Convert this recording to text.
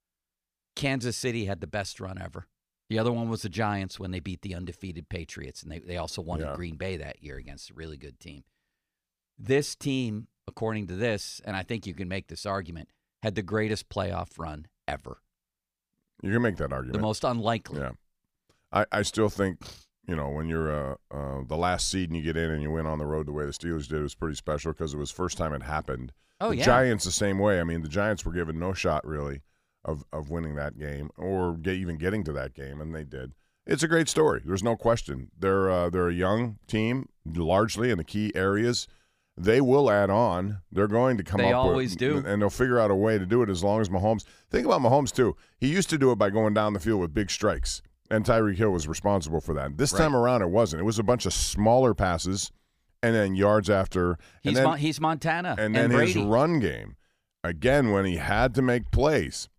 Kansas City had the best run ever. The other one was the Giants when they beat the undefeated Patriots, and they, they also won yeah. at Green Bay that year against a really good team. This team, according to this, and I think you can make this argument, had the greatest playoff run ever. You can make that argument. The most unlikely. Yeah. I, I still think. You know, when you're uh, uh, the last seed and you get in and you win on the road, the way the Steelers did it was pretty special because it was first time it happened. Oh the yeah. Giants the same way. I mean, the Giants were given no shot really of, of winning that game or get even getting to that game, and they did. It's a great story. There's no question. They're uh, they're a young team, largely in the key areas. They will add on. They're going to come. They up always with, do, and they'll figure out a way to do it. As long as Mahomes, think about Mahomes too. He used to do it by going down the field with big strikes. And Tyree Hill was responsible for that. This right. time around, it wasn't. It was a bunch of smaller passes, and then yards after. And he's, then, Mo- he's Montana, and then Brady. his run game. Again, when he had to make plays,